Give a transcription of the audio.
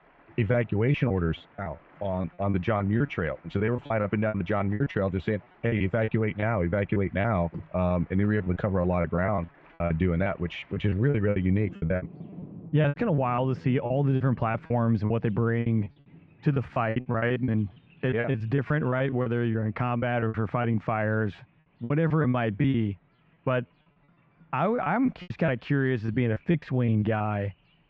evacuation orders out on on the John Muir Trail. And so they were flying up and down the John Muir Trail, just saying, "Hey, evacuate now! Evacuate now!" Um, and they were able to cover a lot of ground uh, doing that, which which is really really unique for them. Yeah, it's kind of wild to see all the different platforms and what they bring to the fight, right? And then. It, yeah. it's different right whether you're in combat or if you're fighting fires whatever it might be but I, i'm just kind of curious as being a fixed wing guy